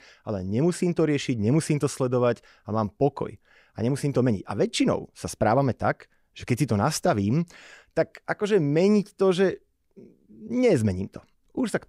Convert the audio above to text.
ale nemusím to riešiť, nemusím to sledovať a mám pokoj. A nemusím to meniť. A väčšinou sa správame tak, že keď si to nastavím, tak akože meniť to, že nezmením to. Už sa k